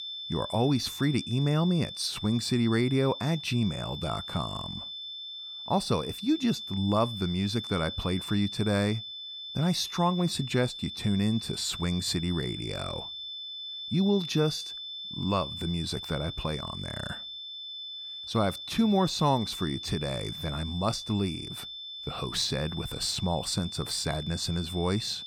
you are always free to email me at Swingcityradio at gmail.com. Also, if you just love the music that I played for you today, then I strongly suggest you tune in to Swing City Radio. You will just love the music that I play on there. So I have two more songs for you today, then I must leave, the host said with a small sense of sadness in his voice.